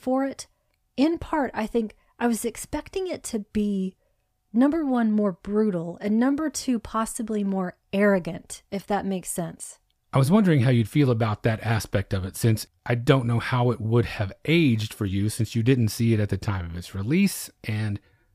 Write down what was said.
for it. In part, I think I was expecting it to be. Number one, more brutal, and number two, possibly more arrogant, if that makes sense. I was wondering how you'd feel about that aspect of it, since I don't know how it would have aged for you, since you didn't see it at the time of its release. And